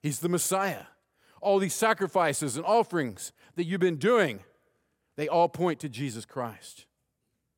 He's the Messiah. All these sacrifices and offerings that you've been doing, they all point to Jesus Christ.